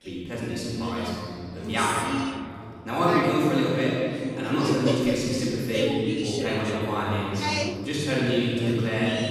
be pleasantly surprised with the outcome. Now, I've been ill for a little bit, and I'm not telling you to get some sympathy or play my little violins. I'm just telling you to declare